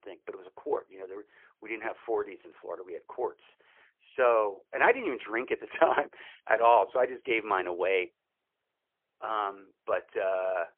think but it was a quart you know there were, we didn't have 40s in florida we had quarts so and i didn't even drink at the time at all so i just gave mine away um but